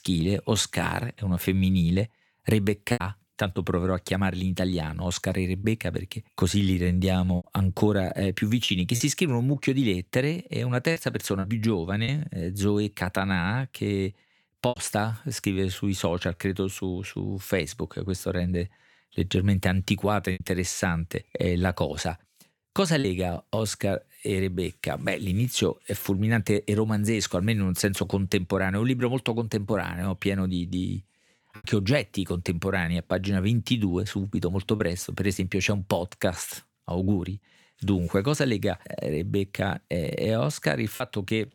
Oscar, e una femminile, Rebecca tanto proverò a chiamarli in italiano Oscar e Rebecca perché così li rendiamo ancora eh, più vicini, che si scrivono un mucchio di lettere e una terza persona più giovane, eh, Zoe Catana, che posta, scrive sui social, credo su, su Facebook, questo rende leggermente antiquata e interessante eh, la cosa. Cosa lega Oscar e Rebecca? Beh, l'inizio è fulminante e romanzesco, almeno in un senso contemporaneo, è un libro molto contemporaneo, pieno di... di anche oggetti contemporanei, a pagina 22 subito, molto presto, per esempio c'è un podcast, auguri. Dunque, cosa lega Rebecca e Oscar? Il fatto che